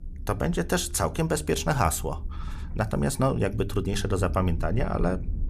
To będzie też całkiem bezpieczne hasło. Natomiast no, jakby trudniejsze do zapamiętania, ale